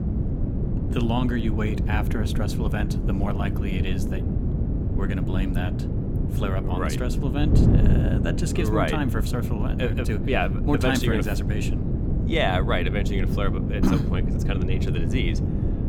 the longer you wait after a stressful event, the more likely it is that we're going to blame that. Flare up on a right. stressful event uh, that just gives right. more time for a stressful event uh, to, uh, Yeah, more time for gonna, exacerbation. Yeah, right. Eventually you're gonna flare up at some point because it's kind of the nature of the disease.